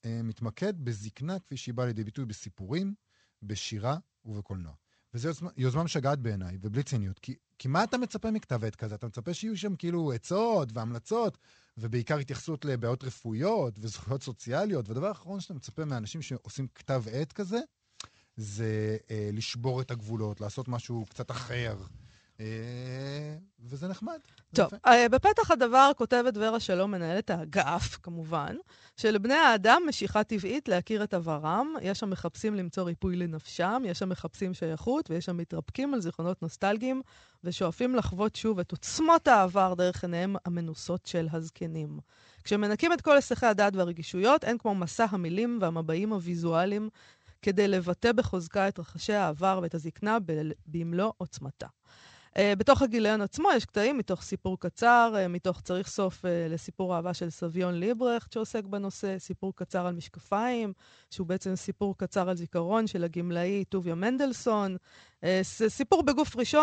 אה, מתמקד בזקנה, כפי שהיא באה לידי ביטוי בסיפורים, בשירה ובקולנוע. וזו יוזמה משגעת בעיניי, ובלי ציניות. כי, כי מה אתה מצפה מכתב עת כזה? אתה מצפה שיהיו שם כאילו עצות והמלצות, ובעיקר התייחסות לבעיות רפואיות וזכויות סוציאליות. והדבר האחרון שאתה מצפה מאנשים שעושים כתב עת כזה, זה אה, לשבור את הגבולות, לעשות משהו קצת אחר. וזה נחמד. טוב, בפתח הדבר כותבת ורה שלום, מנהלת האגף, כמובן, שלבני האדם משיכה טבעית להכיר את עברם, יש שם מחפשים למצוא ריפוי לנפשם, יש שם מחפשים שייכות, ויש שם המתרפקים על זיכרונות נוסטלגיים, ושואפים לחוות שוב את עוצמות העבר דרך עיניהם המנוסות של הזקנים. כשמנקים את כל נסחי הדעת והרגישויות, אין כמו מסע המילים והמבעים הוויזואליים כדי לבטא בחוזקה את רחשי העבר ואת הזקנה במלוא עוצמתה. בתוך הגיליון עצמו יש קטעים מתוך סיפור קצר, מתוך צריך סוף לסיפור אהבה של סביון ליברכט שעוסק בנושא, סיפור קצר על משקפיים, שהוא בעצם סיפור קצר על זיכרון של הגמלאי טוביה מנדלסון, סיפור בגוף